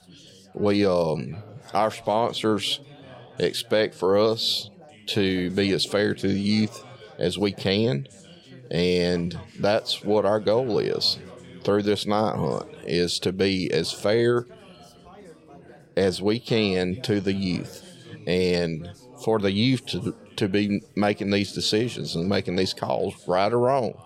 We, um, our sponsors expect for us to be as fair to the youth as we can, and that's what our goal is through this night hunt, is to be as fair as we can to the youth and for the youth to, to be making these decisions and making these calls right or wrong.